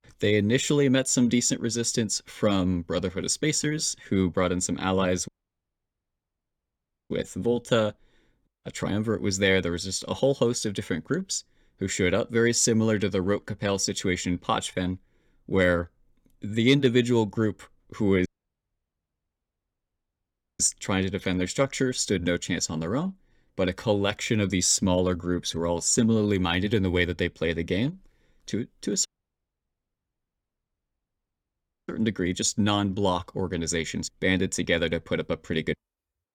They initially met some decent resistance from Brotherhood of Spacers, who brought in some allies with Volta. A Triumvirate was there. There was just a whole host of different groups who showed up, very similar to the Rope Capel situation in Pochven, where the individual group who was trying to defend their structure stood no chance on their own but a collection of these smaller groups who are all similarly minded in the way that they play the game to to a certain degree just non-block organizations banded together to put up a pretty good